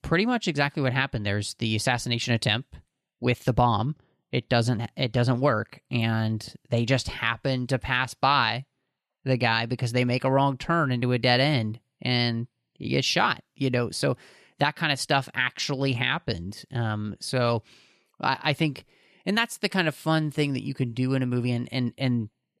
pretty much exactly what happened there's the assassination attempt with the bomb it doesn't it doesn't work and they just happen to pass by the guy because they make a wrong turn into a dead end and you get shot, you know. So that kind of stuff actually happened. Um, so I, I think and that's the kind of fun thing that you can do in a movie, and and and